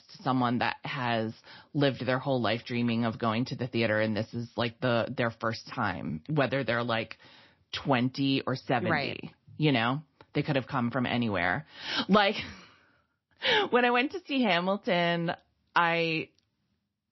to someone that has lived their whole life dreaming of going to the theater and this is like the their first time whether they're like 20 or 70 right. you know they could have come from anywhere like when I went to see Hamilton I